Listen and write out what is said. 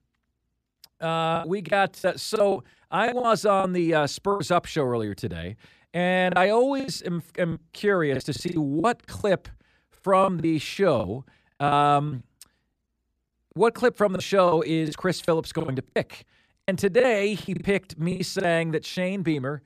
Uh, we got, uh, so I was on the uh, Spurs Up show earlier today, and I always am, am curious to see what clip. From the show, um, what clip from the show is Chris Phillips going to pick? And today he picked me saying that Shane Beamer